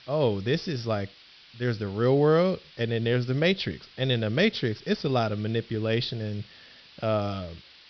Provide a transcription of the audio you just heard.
oh this is like there's the real world and then there's the matrix and in the matrix it's a lot of manipulation and uh,